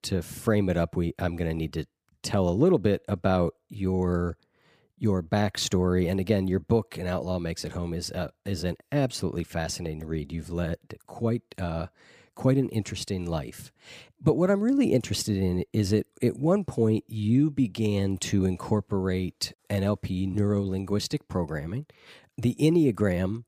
to frame it up, we, I'm going to need to tell a little bit about your, your backstory. And again, your book, An Outlaw Makes It Home, is, a, is an absolutely fascinating read. You've led quite, uh, quite an interesting life. But what I'm really interested in is that at one point you began to incorporate NLP, neurolinguistic programming, the Enneagram